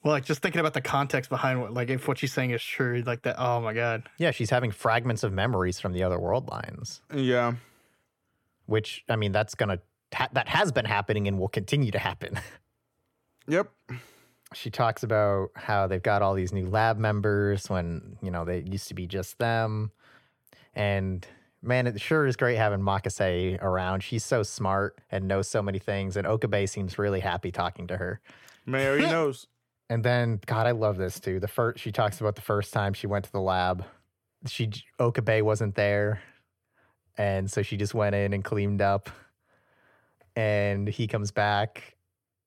Well, like just thinking about the context behind what, like, if what she's saying is true, like that. Oh my god. Yeah, she's having fragments of memories from the other world lines. Yeah. Which I mean, that's gonna ha- that has been happening and will continue to happen. yep she talks about how they've got all these new lab members when you know they used to be just them and man it sure is great having makase around she's so smart and knows so many things and okabe seems really happy talking to her mary knows and then god i love this too the first, she talks about the first time she went to the lab she okabe wasn't there and so she just went in and cleaned up and he comes back